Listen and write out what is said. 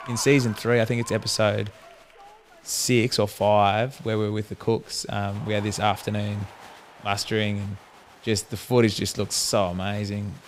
in season three, I think it's episode six or five, where we're with the cooks. Um, we had this afternoon mustering, and just the footage just looks so amazing.